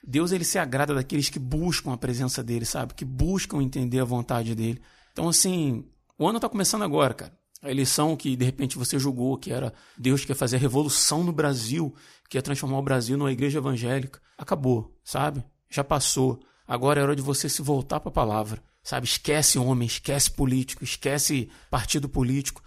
Deus ele se agrada daqueles que buscam a presença dEle, sabe? Que buscam entender a vontade dEle. Então, assim, o ano está começando agora, cara. A eleição que, de repente, você julgou que era Deus que ia fazer a revolução no Brasil, que ia transformar o Brasil numa igreja evangélica, acabou, sabe? Já passou. Agora é hora de você se voltar para a palavra, sabe? Esquece homem, esquece político, esquece partido político,